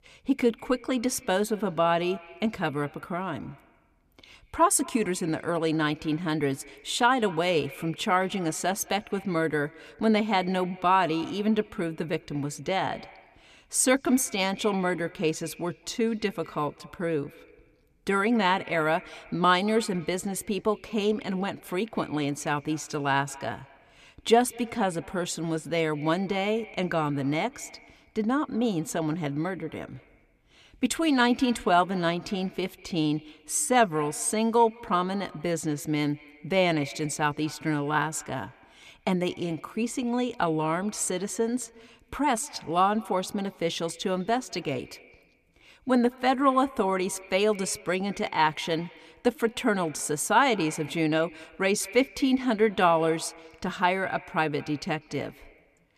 he could quickly dispose of a body and cover up a crime. Prosecutors in the early nineteen hundreds shied away from charging a suspect with murder when they had no body even to prove the victim was dead. Circumstantial murder cases were too difficult to prove. During that era, miners and business people came and went frequently in southeast Alaska. Just because a person was there one day and gone the next did not mean someone had murdered him. Between 1912 and 1915, several single prominent businessmen vanished in southeastern Alaska, and the increasingly alarmed citizens pressed law enforcement officials to investigate. When the federal authorities failed to spring into action, the Fraternal Societies of Juneau raised $1,500 to hire a private detective.